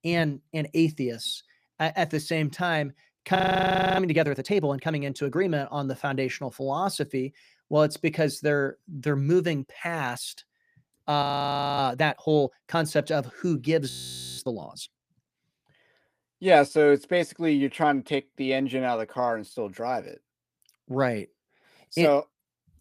and, and atheists at the same time coming together at the table and coming into agreement on the foundational philosophy. Well, it's because they're they're moving past uh that whole concept of who gives the laws. Yeah. So it's basically you're trying to take the engine out of the car and still drive it. Right. So and-